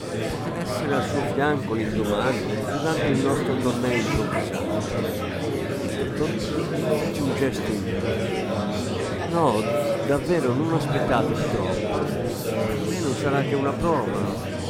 poter essere al suo fianco l'indomani durante il nostro torneo improvvisato. Il dottor B fece un gesto inquieto «No, davvero, non aspettatevi troppo per me non sarà che una prova